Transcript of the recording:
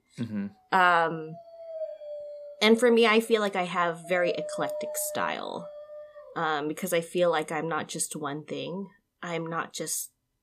um and for me i feel like i have very eclectic style um, because i feel like i'm not just one thing i'm not just